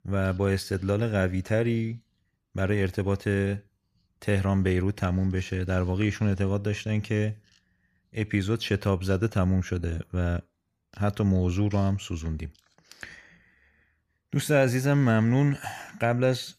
و با استدلال قوی تری برای ارتباط تهران بیروت تموم بشه در واقع ایشون اعتقاد داشتن که اپیزود شتاب زده تموم شده و حتی موضوع رو هم سوزوندیم دوست عزیزم ممنون قبل از